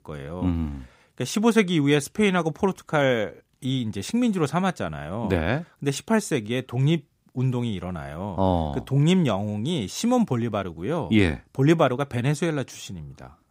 거예요. 음. 그러니까 15세기 이후에 스페인하고 포르투갈 이 이제 식민지로 삼았잖아요. 그런데 네. 18세기에 독립 운동이 일어나요. 어. 그 독립 영웅이 시몬 볼리바르고요. 예. 볼리바르가 베네수엘라 출신입니다.